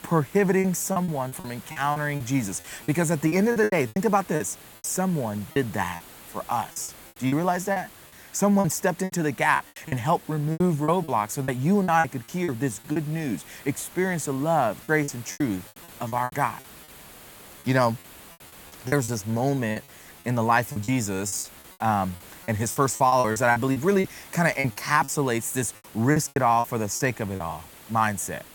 prohibiting someone from encountering Jesus. Because at the end of the day, think about this. Someone did that for us. Do you realize that? Someone stepped into the gap and helped remove roadblocks so that you and I could hear this good news, experience the love, grace, and truth of our God. You know, there's this moment in the life of Jesus. Um, and his first followers, that I believe really kind of encapsulates this risk it all for the sake of it all mindset.